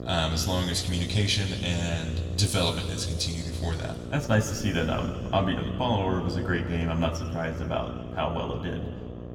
um, as long as communication and development is continuing for that that's nice to see that um, fallen order was a great game i'm not surprised about how well it did